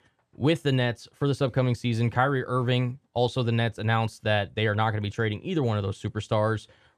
with the Nets for this upcoming season. Kyrie Irving. Also the Nets announced that they are not going to be trading either one of those superstars.